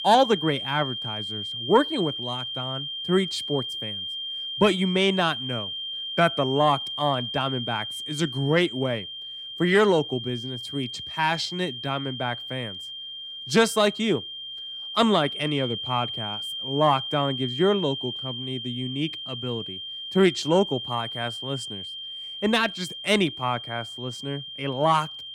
all the great advertisers working with Locked On to reach sports fans. But you may not know that the Locked On Diamondbacks is a great way for your local business to reach passionate Diamondback fans. Just like you, unlike any other podcast, Locked On gives your local company the unique ability to reach local podcast listeners. And not just any podcast listener, a Locked